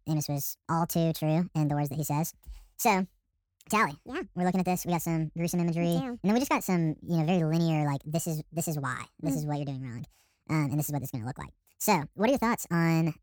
Amos was all too true in the words that he says. So, Tally, yeah, we're looking at this. We got some gruesome imagery, we do. and then we just got some, you know, very linear. Like this is this is why this is what you're doing wrong. Um, and this is what this is going to look like. So what are your thoughts on